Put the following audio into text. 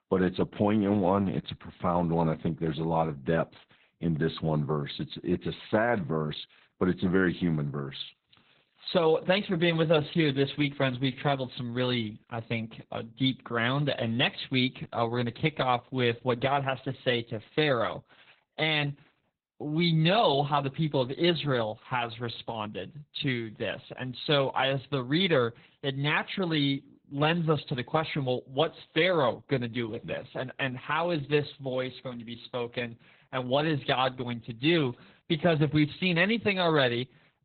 but it's a poignant one. It's a profound one. I think there's a lot of depth in this one verse. It's—it's it's a sad verse, but it's a very human verse. So, thanks for being with us here this week, friends. We've traveled some really, I think, uh, deep ground. And next week, uh, we're going to kick off with what God has to say to Pharaoh, and we know how the people of israel has responded to this and so as the reader it naturally lends us to the question well what's pharaoh going to do with this and and how is this voice going to be spoken and what is god going to do because if we've seen anything already